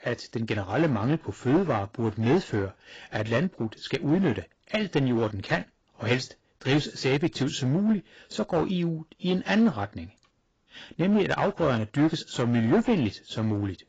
at den generelle mangel på fødevare burde medføre, at landbruget skal udnytte alt den jorden kan, og helst drives så effektivt som muligt, så går EU i en anden retning. Nemlig at afgrøderne dyrkes så miljøvenligt som muligt.